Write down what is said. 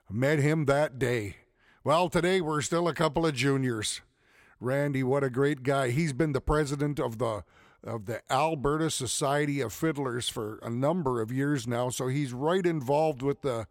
I met him that day. Well, today we're still a couple of juniors. Randy, what a great guy. He's been the president of the, of the Alberta Society of Fiddlers for a number of years now. So he's right involved with the